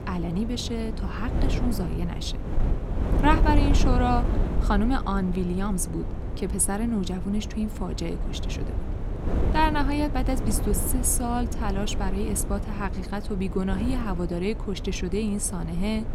علنی بشه تا حقشون ضایع نشه. رهبر این شورا خانم آن ویلیامز بود که پسر نوجوانش تو این فاجعه کشته شده بود. در نهایت بعد از 23 سال تلاش برای اثبات حقیقت و بیگناهی هواداره کشته شده این سانهه،